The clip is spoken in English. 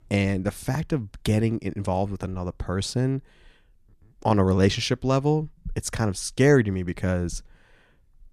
and the fact of getting involved with another person on a relationship level it's kind of scary to me because